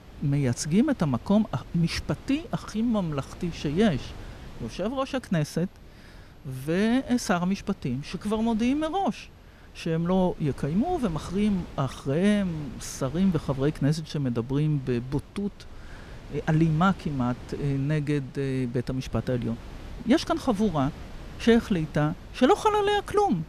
מייצגים את המקום המשפטי הכי ממלכתי שיש. יושב ראש הכנסת, ושר המשפטים, שכבר מודיעים מראש שהם לא יקיימו ומחרים אחריהם שרים וחברי כנסת שמדברים בבוטות אלימה כמעט נגד בית המשפט העליון. יש כאן חבורה. שהחליטה שלא חל עליה כלום,